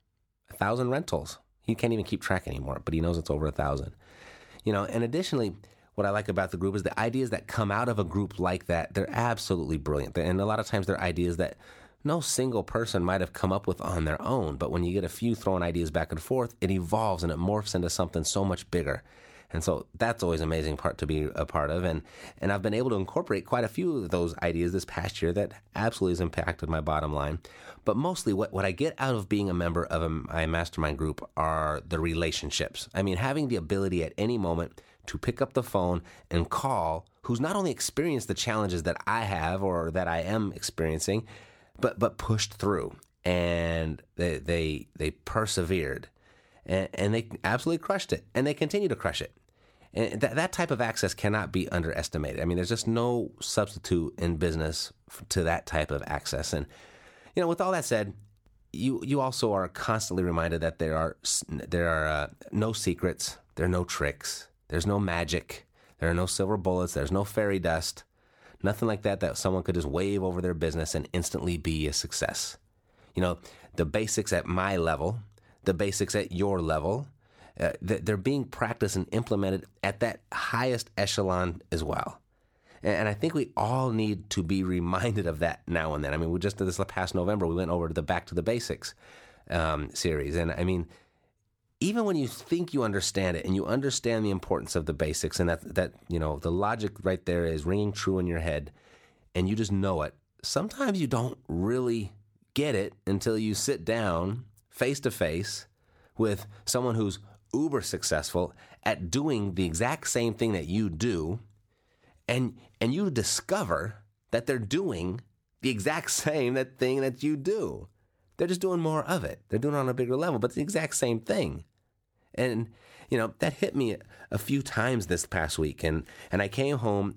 a thousand rentals. He can't even keep track anymore, but he knows it's over a thousand. You know. And additionally, what I like about the group is the ideas that come out of a group like that. They're absolutely brilliant, and a lot of times they're ideas that. No single person might have come up with on their own, but when you get a few throwing ideas back and forth, it evolves, and it morphs into something so much bigger and so that 's always an amazing part to be a part of and and i 've been able to incorporate quite a few of those ideas this past year that absolutely has impacted my bottom line but mostly, what, what I get out of being a member of a, my mastermind group are the relationships i mean having the ability at any moment to pick up the phone and call who 's not only experienced the challenges that I have or that I am experiencing. But, but pushed through, and they, they, they persevered, and, and they absolutely crushed it, and they continue to crush it. And th- that type of access cannot be underestimated. I mean, there's just no substitute in business f- to that type of access. And you know, with all that said, you, you also are constantly reminded that there are, there are uh, no secrets, there are no tricks, there's no magic, there are no silver bullets, there's no fairy dust. Nothing like that that someone could just wave over their business and instantly be a success. You know, the basics at my level, the basics at your level, uh, they're being practiced and implemented at that highest echelon as well. And I think we all need to be reminded of that now and then. I mean, we just did this past November, we went over to the Back to the Basics um, series. And I mean, even when you think you understand it and you understand the importance of the basics and that, that you know the logic right there is ringing true in your head and you just know it, sometimes you don't really get it until you sit down face to face with someone who's uber successful at doing the exact same thing that you do. and, and you discover that they're doing the exact same that thing that you do. they're just doing more of it. they're doing it on a bigger level, but it's the exact same thing. And you know that hit me a few times this past week, and, and I came home